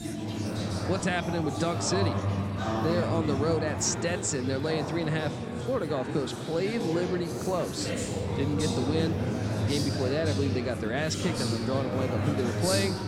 what's happening with dunk city they're on the road at stetson they're laying three and a half florida golf coast played liberty close didn't get the win the game before that i believe they got their ass kicked i'm drawing a blank on who they were playing